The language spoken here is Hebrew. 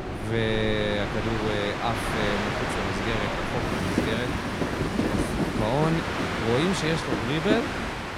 והכדור עף מחוץ למסגרת, רחוק מהמסגרת. אז פאון, רואים שיש לו דריבל,